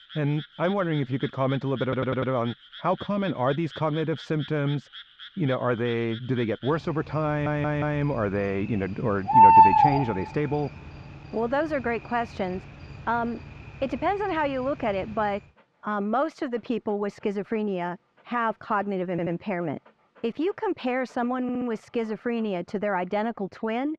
and i'm wondering if you could comment a little bit on how common are these cognitive symptoms? you know, are they, do they get worse over time? are they, you know, or, you know, do they change? are they stable? well, those are great questions. Um, it depends on how you look at it, but uh, most of the people with schizophrenia have cognitive impairment if you compare someone with schizophrenia to their identical twin